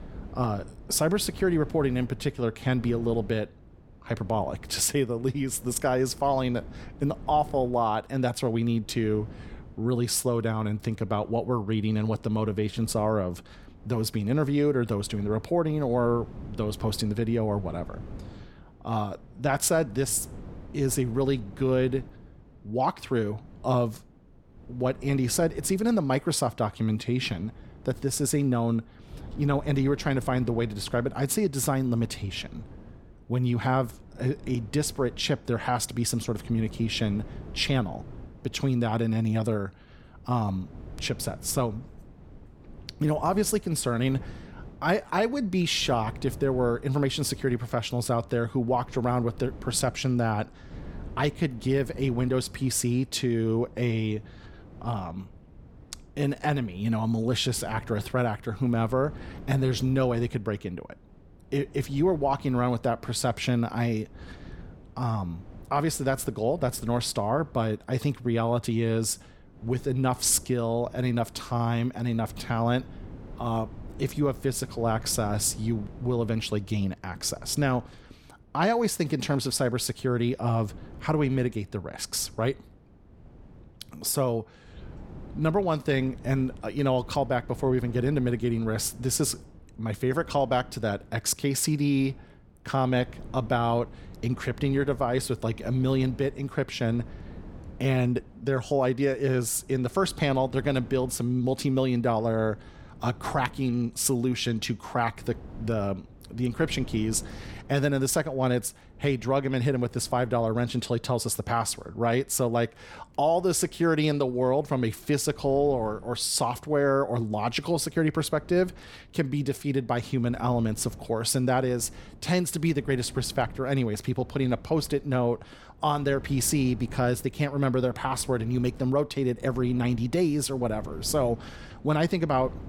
uh, cybersecurity reporting in particular can be a little bit. Hyperbolic to say the least. The sky is falling an awful lot, and that's where we need to really slow down and think about what we're reading and what the motivations are of those being interviewed, or those doing the reporting, or those posting the video, or whatever. Uh, that said, this is a really good walkthrough of what Andy said. It's even in the Microsoft documentation that this is a known, you know, Andy. You were trying to find the way to describe it. I'd say a design limitation. When you have a, a disparate chip, there has to be some sort of communication channel between that and any other um chipset. So, you know, obviously concerning. I I would be shocked if there were information security professionals out there who walked around with the perception that I could give a Windows PC to a um an enemy, you know, a malicious actor, a threat actor, whomever, and there's no way they could break into it if you are walking around with that perception i um obviously that's the goal that's the north star but i think reality is with enough skill and enough time and enough talent uh if you have physical access you will eventually gain access now i always think in terms of cybersecurity of how do we mitigate the risks right so number one thing and uh, you know i'll call back before we even get into mitigating risks this is my favorite callback to that XKCD comic about encrypting your device with like a million bit encryption. And their whole idea is in the first panel, they're going to build some multi million dollar uh, cracking solution to crack the, the, the encryption keys. And then in the second one, it's hey, drug him and hit him with this five dollar wrench until he tells us the password, right? So like all the security in the world from a physical or or software or logical security perspective can be defeated by human elements, of course. And that is tends to be the greatest risk factor anyways, people putting a post-it note on their PC because they can't remember their password and you make them rotate it every 90 days or whatever. So when I think about